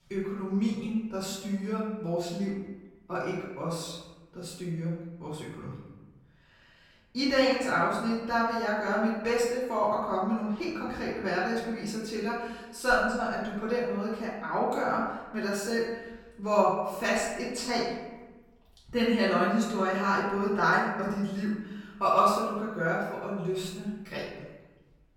økonomien, der styrer vores liv, og ikke os, der styrer vores økonomi. I dagens afsnit, der vil jeg gøre mit bedste for at komme med nogle helt konkrete hverdagsbeviser til dig, sådan så at du på den måde kan afgøre med dig selv, hvor fast et tag den her løgnhistorie har i både dig og dit liv, og også hvad du kan gøre for at løsne grebet.